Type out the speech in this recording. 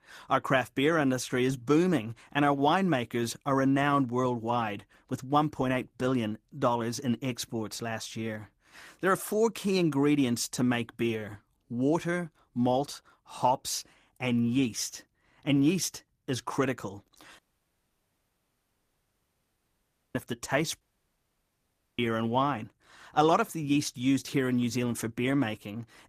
Our craft beer industry is booming, and our winemakers are renowned worldwide, with $1.8 billion in exports last year. There are four key ingredients to make beer water, malt, hops, and yeast. And yeast is critical. 50% of the taste beer and wine. A lot of the yeast used here in New Zealand for beer making